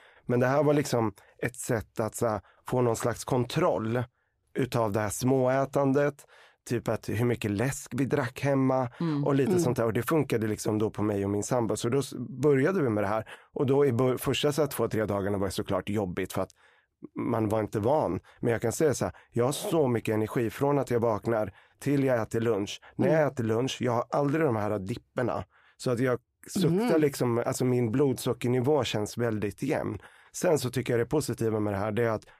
Men det här var liksom ett sätt att så, få någon slags kontroll utav det här småätandet. Typ att hur mycket läsk vi drack hemma mm. och lite mm. sånt där. Och det funkade liksom då på mig och min sambo. Så då började vi med det här. Och då i bör- första så här, två, tre dagarna var det såklart jobbigt. för att man var inte van. Men jag kan säga så här, jag har så mycket energi från att jag vaknar till jag äter lunch. Mm. När jag äter lunch, jag har aldrig de här dipperna Så att jag mm. suktar liksom, alltså min blodsockernivå känns väldigt jämn. Sen så tycker jag det positiva med det här, det är att